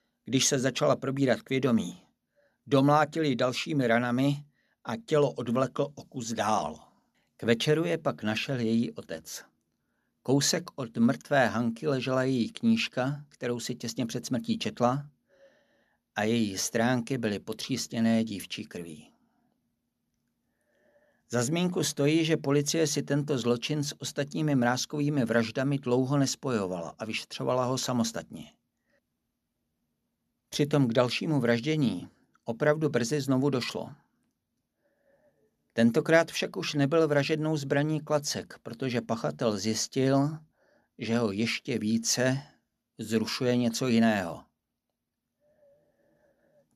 Když se začala probírat k vědomí, domlátili dalšími ranami a tělo odvlekl o kus dál. K večeru je pak našel její otec. Kousek od mrtvé Hanky ležela její knížka, kterou si těsně před smrtí četla a její stránky byly potřístěné dívčí krví. Za zmínku stojí, že policie si tento zločin s ostatními mrázkovými vraždami dlouho nespojovala a vyšetřovala ho samostatně. Přitom k dalšímu vraždění opravdu brzy znovu došlo. Tentokrát však už nebyl vražednou zbraní klacek, protože pachatel zjistil, že ho ještě více zrušuje něco jiného.